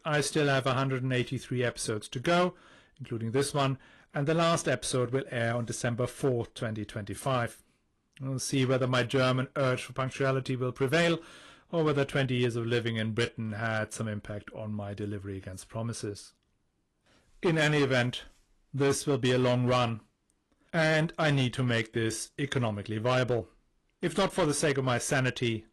I still have 183 episodes to go, including this one, and the last episode will air on December 4, 2025. I'll we'll see whether my German urge for punctuality will prevail, or whether 20 years of living in Britain had some impact on my delivery against promises. In any event, this will be a long run, and I need to make this economically viable. If not for the sake of my sanity,